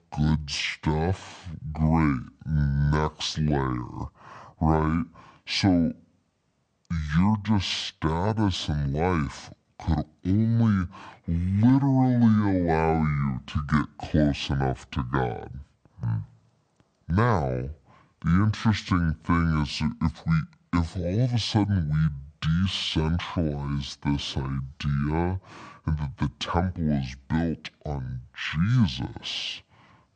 good stuff? Great, next layer, right? So your just status in life could only literally allow you to get close enough to God. Hmm. Now, the interesting thing is, if, we, if all of a sudden we decentralize this idea and that the temple is built on Jesus,